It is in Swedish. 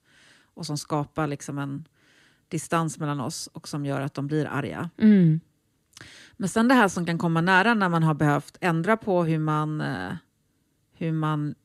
Och som skapar liksom en distans mellan oss och som gör att de blir arga. Mm. Men sen det här som kan komma nära när man har behövt ändra på hur man, hur man